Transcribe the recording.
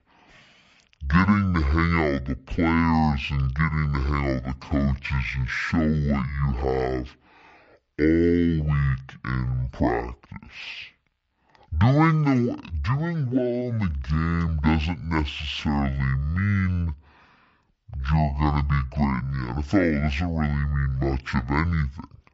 getting to hang out with the players and getting to hang out with the coaches and show what you have all week in practice. Doing the doing well in the game doesn't necessarily mean you're gonna be great in the NFL. It doesn't really mean much of anything.